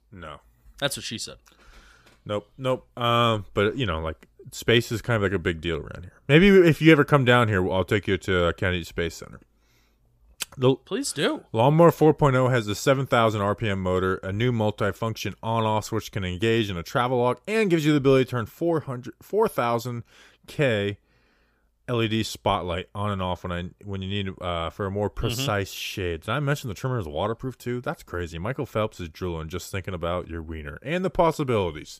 No. That's what she said. Nope, nope. Uh, but, you know, like space is kind of like a big deal around here. Maybe if you ever come down here, I'll take you to uh, Kennedy Space Center. Please do. Lawnmower 4.0 has a 7,000 RPM motor, a new multifunction on off switch can engage in a travel log, and gives you the ability to turn 4,000 4, K. LED spotlight on and off when I when you need uh for a more precise mm-hmm. shade. Did I mention the trimmer is waterproof too? That's crazy. Michael Phelps is drooling, just thinking about your wiener and the possibilities.